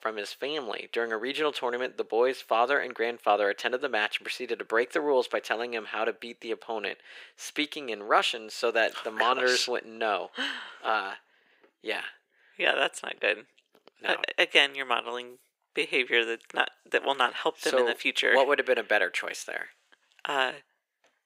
his family during a regional tournament. The boy's father and grandfather attended the match and proceeded to break the rules by telling him how to beat the opponent, speaking in Russian so that the oh, monitors gosh. wouldn't know. Uh, yeah, yeah, that's not good. No. Uh, again, you're modeling behavior that not that will not help them so in the future. What would have been a better choice there? Uh,